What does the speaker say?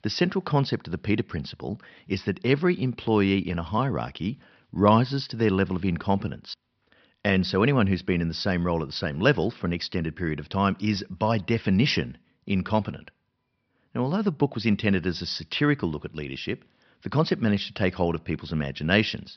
The central concept of the Peter Principle is that every employee in a hierarchy rises to their level of incompetence. And so anyone who's been in the same role at the same level for an extended period of time is, by definition, incompetent. Now, although the book was intended as a satirical look at leadership, the concept managed to take hold of people's imaginations